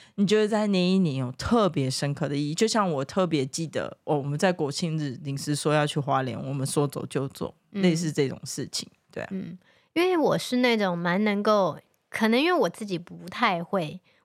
你觉得在那一年有特别深刻的意义？嗯、就像我特别记得，哦，我们在国庆日临时说要去花莲，我们说走就走、嗯，类似这种事情，对啊。嗯，因为我是那种蛮能够，可能因为我自己不太会